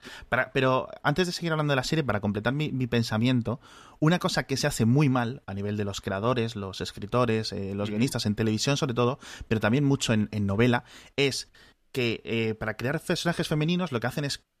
Para, pero antes de seguir hablando de la serie, para completar mi, mi pensamiento, una cosa que se hace muy mal a nivel de los creadores, los escritores, eh, los sí. guionistas, en televisión sobre todo, pero también mucho en, en novela, es. Que eh, para crear personajes femeninos lo que hacen es